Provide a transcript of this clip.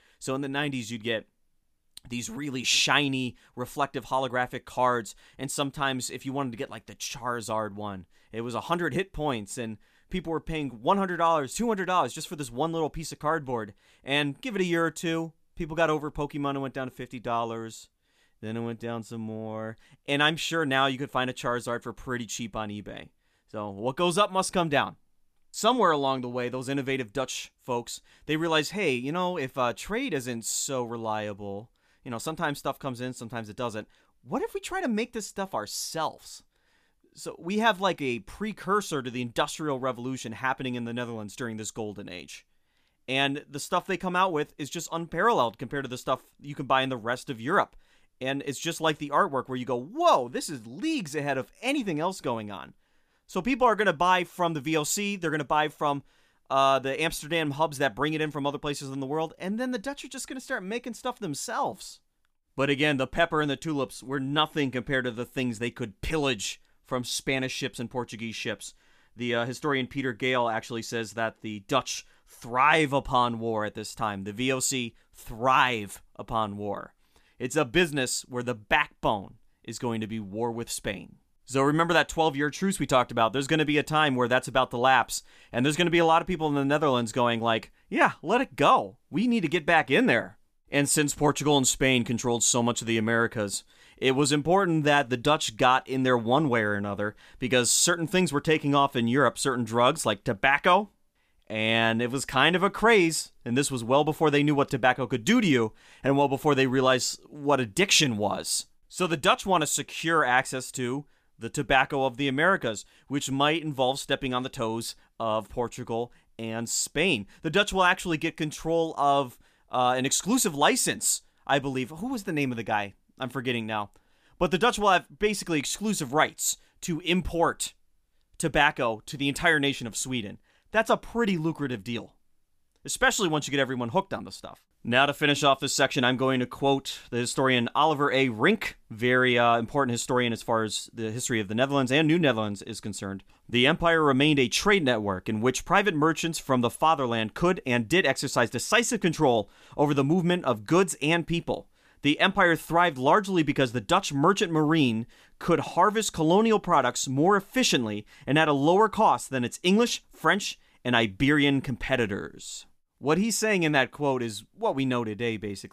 So in the 90s, you'd get these really shiny, reflective holographic cards, and sometimes if you wanted to get like the Charizard one, it was 100 hit points, and people were paying $100 $200 just for this one little piece of cardboard and give it a year or two people got over pokemon and went down to $50 then it went down some more and i'm sure now you could find a charizard for pretty cheap on ebay so what goes up must come down somewhere along the way those innovative dutch folks they realized hey you know if uh, trade isn't so reliable you know sometimes stuff comes in sometimes it doesn't what if we try to make this stuff ourselves so, we have like a precursor to the Industrial Revolution happening in the Netherlands during this golden age. And the stuff they come out with is just unparalleled compared to the stuff you can buy in the rest of Europe. And it's just like the artwork where you go, whoa, this is leagues ahead of anything else going on. So, people are going to buy from the VOC. They're going to buy from uh, the Amsterdam hubs that bring it in from other places in the world. And then the Dutch are just going to start making stuff themselves. But again, the pepper and the tulips were nothing compared to the things they could pillage from Spanish ships and Portuguese ships the uh, historian peter gale actually says that the dutch thrive upon war at this time the voc thrive upon war it's a business where the backbone is going to be war with spain so remember that 12 year truce we talked about there's going to be a time where that's about to lapse and there's going to be a lot of people in the netherlands going like yeah let it go we need to get back in there and since portugal and spain controlled so much of the americas it was important that the Dutch got in there one way or another because certain things were taking off in Europe, certain drugs like tobacco, and it was kind of a craze. And this was well before they knew what tobacco could do to you and well before they realized what addiction was. So the Dutch want to secure access to the tobacco of the Americas, which might involve stepping on the toes of Portugal and Spain. The Dutch will actually get control of uh, an exclusive license, I believe. Who was the name of the guy? I'm forgetting now. But the Dutch will have basically exclusive rights to import tobacco to the entire nation of Sweden. That's a pretty lucrative deal, especially once you get everyone hooked on the stuff. Now, to finish off this section, I'm going to quote the historian Oliver A. Rink, very uh, important historian as far as the history of the Netherlands and New Netherlands is concerned. The empire remained a trade network in which private merchants from the fatherland could and did exercise decisive control over the movement of goods and people. The empire thrived largely because the Dutch merchant marine could harvest colonial products more efficiently and at a lower cost than its English, French, and Iberian competitors. What he's saying in that quote is what we know today,